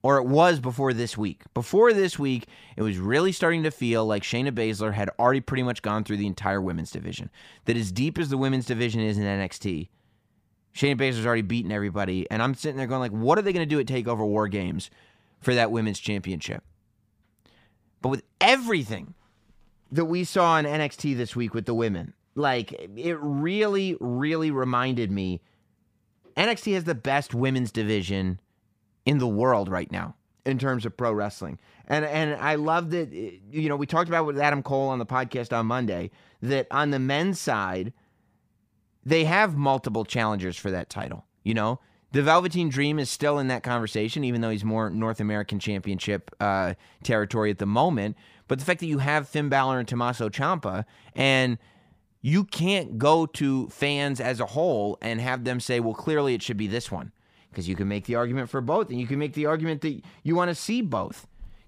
or it was before this week. Before this week, it was really starting to feel like Shayna Baszler had already pretty much gone through the entire women's division. That as deep as the women's division is in NXT, Shayna Baszler's already beaten everybody. And I'm sitting there going, like, what are they gonna do at Takeover War Games for that women's championship? But with everything that we saw in NXT this week with the women, like it really, really reminded me. NXT has the best women's division in the world right now in terms of pro wrestling. And and I love that, you know, we talked about it with Adam Cole on the podcast on Monday that on the men's side, they have multiple challengers for that title. You know? The Velveteen Dream is still in that conversation, even though he's more North American championship uh, territory at the moment. But the fact that you have Finn Balor and Tommaso Ciampa and you can't go to fans as a whole and have them say, well, clearly it should be this one. Because you can make the argument for both, and you can make the argument that you want to see both.